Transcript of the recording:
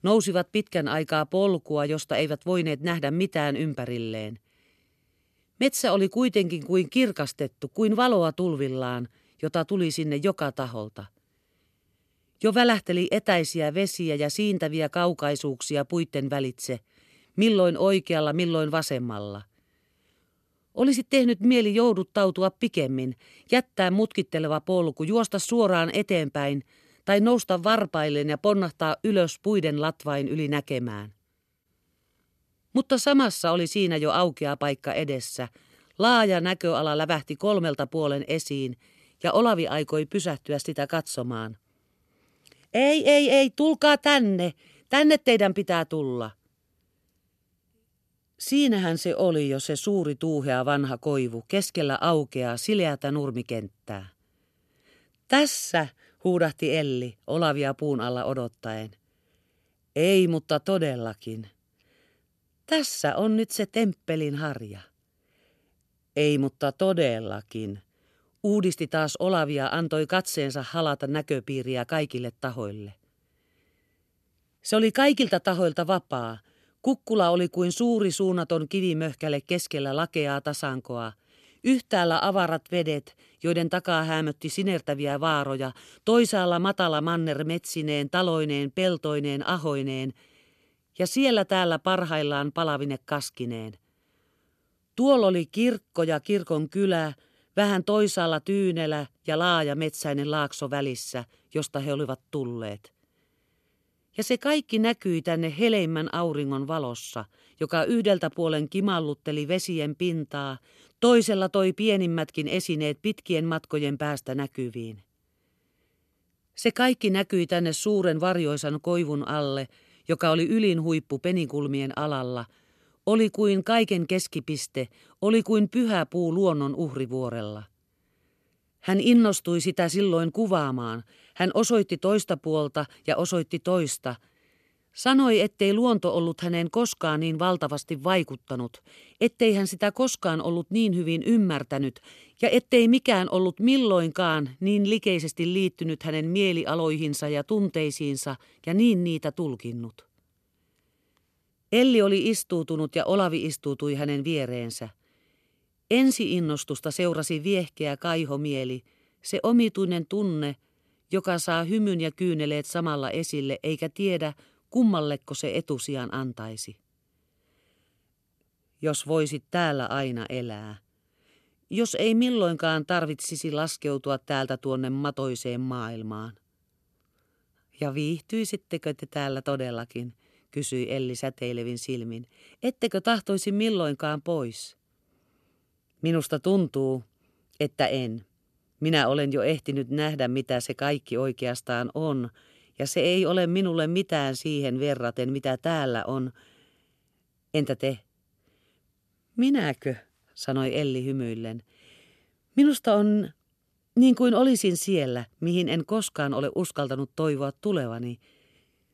nousivat pitkän aikaa polkua, josta eivät voineet nähdä mitään ympärilleen. Metsä oli kuitenkin kuin kirkastettu, kuin valoa tulvillaan, jota tuli sinne joka taholta. Jo välähteli etäisiä vesiä ja siintäviä kaukaisuuksia puitten välitse, milloin oikealla, milloin vasemmalla. Olisi tehnyt mieli jouduttautua pikemmin, jättää mutkitteleva polku, juosta suoraan eteenpäin, tai nousta varpaillen ja ponnahtaa ylös puiden latvain yli näkemään. Mutta samassa oli siinä jo aukea paikka edessä. Laaja näköala lävähti kolmelta puolen esiin, ja Olavi aikoi pysähtyä sitä katsomaan. Ei, ei, ei, tulkaa tänne. Tänne teidän pitää tulla. Siinähän se oli, jo se suuri tuuhea vanha koivu keskellä aukeaa sileätä nurmikenttää. "Tässä", huudahti Elli Olavia puun alla odottaen. "Ei, mutta todellakin. Tässä on nyt se temppelin harja. Ei, mutta todellakin." Uudisti taas Olavia antoi katseensa halata näköpiiriä kaikille tahoille. Se oli kaikilta tahoilta vapaa. Kukkula oli kuin suuri suunaton kivimöhkälle keskellä lakeaa tasankoa. Yhtäällä avarat vedet, joiden takaa hämötti sinertäviä vaaroja, toisaalla matala manner metsineen, taloineen, peltoineen, ahoineen, ja siellä täällä parhaillaan palavine kaskineen. Tuolla oli kirkko ja kirkon kylä, vähän toisaalla tyynelä ja laaja metsäinen laakso välissä, josta he olivat tulleet. Ja se kaikki näkyi tänne heleimmän auringon valossa, joka yhdeltä puolen kimallutteli vesien pintaa, toisella toi pienimmätkin esineet pitkien matkojen päästä näkyviin. Se kaikki näkyi tänne suuren varjoisan koivun alle, joka oli ylin huippu penikulmien alalla, oli kuin kaiken keskipiste, oli kuin pyhä puu luonnon uhrivuorella. Hän innostui sitä silloin kuvaamaan. Hän osoitti toista puolta ja osoitti toista. Sanoi, ettei luonto ollut hänen koskaan niin valtavasti vaikuttanut, ettei hän sitä koskaan ollut niin hyvin ymmärtänyt, ja ettei mikään ollut milloinkaan niin likeisesti liittynyt hänen mielialoihinsa ja tunteisiinsa ja niin niitä tulkinnut. Elli oli istuutunut ja Olavi istuutui hänen viereensä. Ensi innostusta seurasi viehkeä kaihomieli, se omituinen tunne, joka saa hymyn ja kyyneleet samalla esille, eikä tiedä, kummalleko se etusian antaisi. Jos voisit täällä aina elää. Jos ei milloinkaan tarvitsisi laskeutua täältä tuonne matoiseen maailmaan. Ja viihtyisittekö te täällä todellakin, kysyi Elli säteilevin silmin. Ettekö tahtoisi milloinkaan pois? Minusta tuntuu, että en. Minä olen jo ehtinyt nähdä, mitä se kaikki oikeastaan on, ja se ei ole minulle mitään siihen verraten, mitä täällä on. Entä te? Minäkö? sanoi Elli hymyillen. Minusta on niin kuin olisin siellä, mihin en koskaan ole uskaltanut toivoa tulevani,